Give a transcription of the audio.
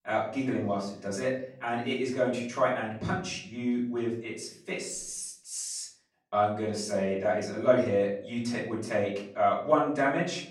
Out giggling whilst it does it, and it is going to try and punch you with its fists. I'm going to say that is a low hit. You t- would take uh one damage,